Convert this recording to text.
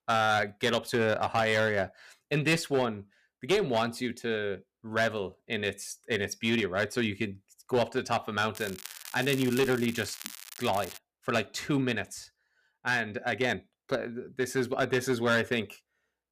get up to a high area. In this one, the game wants you to revel in its in its beauty, right? So you can go up to the top of a mountain, and then you literally just glide for like two minutes. And again, this is this is where I think